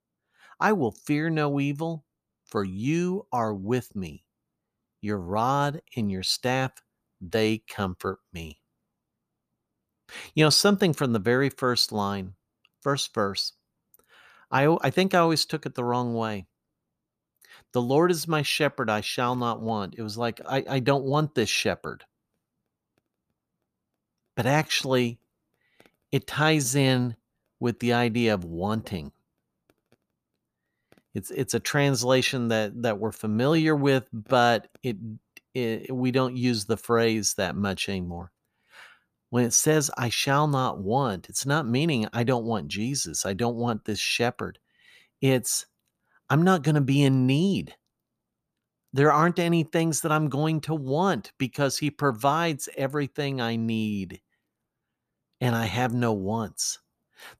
I will fear no evil, for you are with me. Your rod and your staff they comfort me you know something from the very first line first verse I, I think i always took it the wrong way the lord is my shepherd i shall not want it was like i, I don't want this shepherd but actually it ties in with the idea of wanting it's, it's a translation that that we're familiar with but it we don't use the phrase that much anymore. When it says, I shall not want, it's not meaning I don't want Jesus. I don't want this shepherd. It's, I'm not going to be in need. There aren't any things that I'm going to want because he provides everything I need and I have no wants.